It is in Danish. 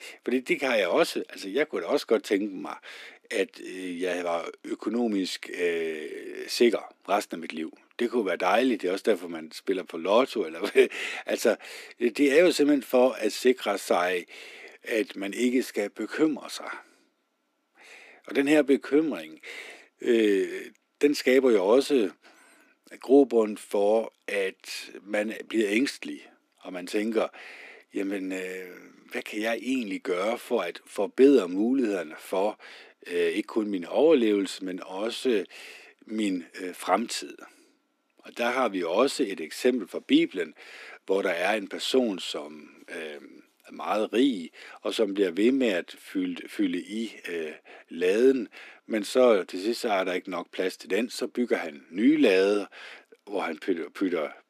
Fordi det kan jeg også. Altså jeg kunne da også godt tænke mig at øh, jeg var økonomisk øh, sikker resten af mit liv. Det kunne være dejligt. Det er også derfor, man spiller på lotto. Eller, altså, det er jo simpelthen for at sikre sig, at man ikke skal bekymre sig. Og den her bekymring, øh, den skaber jo også grobund for, at man bliver ængstelig, og man tænker, jamen øh, hvad kan jeg egentlig gøre for at forbedre mulighederne for? Ikke kun min overlevelse, men også min øh, fremtid. Og der har vi også et eksempel fra Bibelen, hvor der er en person, som øh, er meget rig, og som bliver ved med at fylde, fylde i øh, laden, men så til sidst så er der ikke nok plads til den, så bygger han nye lade, hvor han putter,